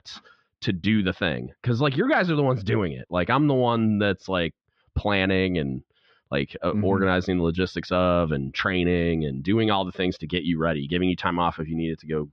to do the thing because like your guys are the ones doing it like i'm the one that's like planning and like mm-hmm. uh, organizing the logistics of and training and doing all the things to get you ready giving you time off if you needed to go